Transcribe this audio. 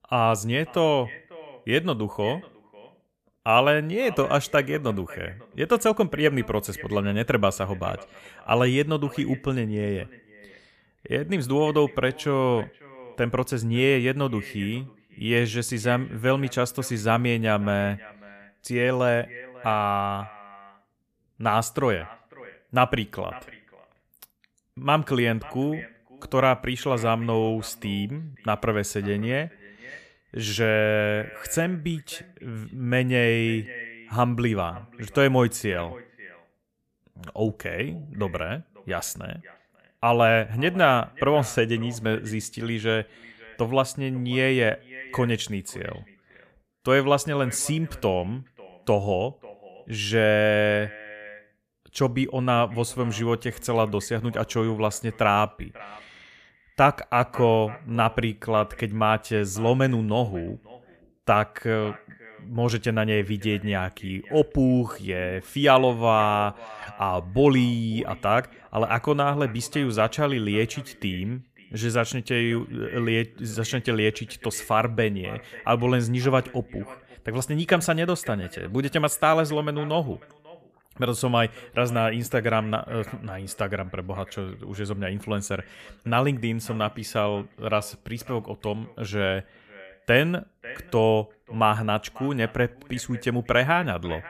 A znie to jednoducho, ale nie je to až tak jednoduché. Je to celkom príjemný proces, podľa mňa netreba sa ho báť. ale jednoduchý úplne nie je. Jedným z dôvodov, prečo ten proces nie je jednoduchý, je, že si zamie- veľmi často si zamieňame ciele a nástroje. Napríklad, mám klientku, ktorá prišla za mnou s tým na prvé sedenie, že chcem byť menej hamblivá. Že to je môj cieľ. OK, dobre, jasné. Ale hneď na prvom sedení sme zistili, že to vlastne nie je konečný cieľ. To je vlastne len symptóm toho, že čo by ona vo svojom živote chcela dosiahnuť a čo ju vlastne trápi. Tak ako napríklad, keď máte zlomenú nohu, tak môžete na nej vidieť nejaký opuch, je fialová a bolí a tak, ale ako náhle by ste ju začali liečiť tým, že začnete, ju lie, začnete liečiť to sfarbenie alebo len znižovať opuch, tak vlastne nikam sa nedostanete. Budete mať stále zlomenú nohu. Preto som aj raz na Instagram, na, na, Instagram pre Boha, čo už je zo mňa influencer, na LinkedIn som napísal raz príspevok o tom, že ten, kto má hnačku, nepredpisujte mu preháňadlo.